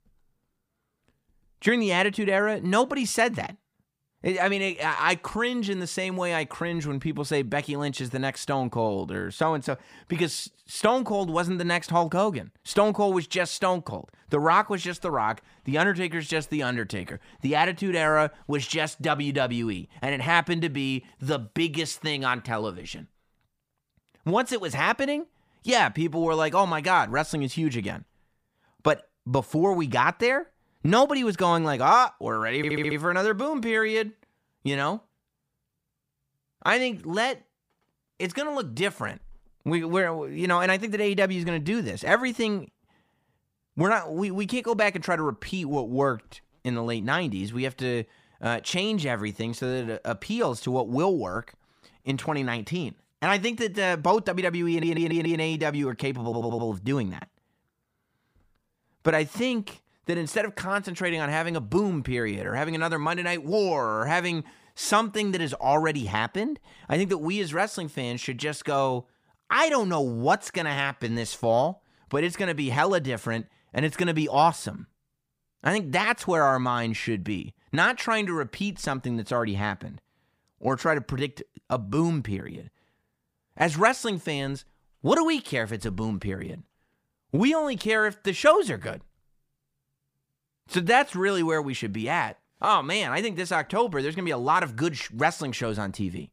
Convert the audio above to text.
During the Attitude Era, nobody said that. I mean, I cringe in the same way I cringe when people say Becky Lynch is the next Stone Cold or so and so because Stone Cold wasn't the next Hulk Hogan. Stone Cold was just Stone Cold. The Rock was just The Rock. The Undertaker's just The Undertaker. The Attitude Era was just WWE, and it happened to be the biggest thing on television. Once it was happening, yeah, people were like, "Oh my God, wrestling is huge again." But before we got there, nobody was going like, "Ah, oh, we're ready for another boom period." You know, I think let, it's going to look different. We are you know, and I think that AEW is going to do this. Everything we're not, we, we can't go back and try to repeat what worked in the late nineties. We have to uh, change everything so that it appeals to what will work in 2019. And I think that uh, both WWE and AEW are capable of doing that. But I think that instead of concentrating on having a boom period or having another Monday night war or having... Something that has already happened. I think that we as wrestling fans should just go, I don't know what's going to happen this fall, but it's going to be hella different and it's going to be awesome. I think that's where our minds should be. Not trying to repeat something that's already happened or try to predict a boom period. As wrestling fans, what do we care if it's a boom period? We only care if the shows are good. So that's really where we should be at. Oh man, I think this October there's going to be a lot of good sh- wrestling shows on TV.